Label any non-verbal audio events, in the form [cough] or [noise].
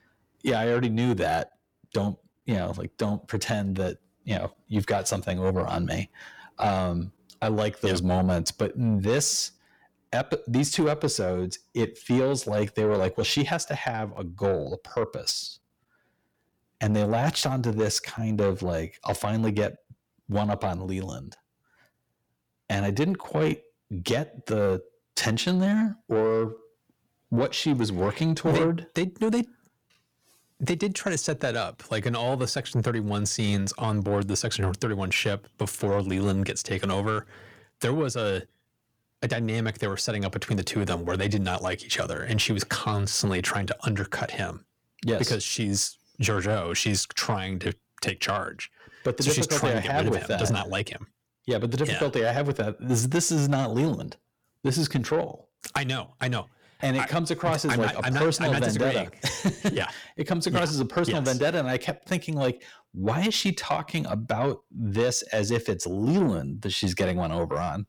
yeah, I already knew that. Don't you know? Like, don't pretend that you know you've got something over on me. um I like those yep. moments, but in this, ep- these two episodes, it feels like they were like, well, she has to have a goal, a purpose, and they latched onto this kind of like, I'll finally get one up on Leland, and I didn't quite get the tension there or what she was working toward. They know they. No, they- they did try to set that up, like in all the Section Thirty-One scenes on board the Section Thirty-One ship. Before Leland gets taken over, there was a a dynamic they were setting up between the two of them where they did not like each other, and she was constantly trying to undercut him. Yes, because she's Giorgio, she's trying to take charge. But the so difficulty she's trying to get I have with him, that does not like him. Yeah, but the difficulty yeah. I have with that is this is not Leland; this is control. I know. I know and it, I, comes like not, not, not yeah. [laughs] it comes across as like a personal vendetta yeah it comes across as a personal yes. vendetta and i kept thinking like why is she talking about this as if it's leland that she's getting one over on